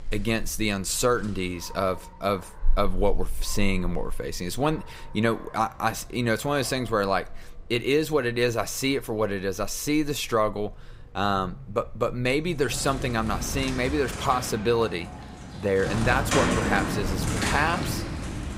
against the uncertainties of of of what we're seeing and what we're facing. It's one you know I, I you know it's one of those things where like. It is what it is. I see it for what it is. I see the struggle, um, but but maybe there's something I'm not seeing. Maybe there's possibility there, and that's what perhaps is. Is perhaps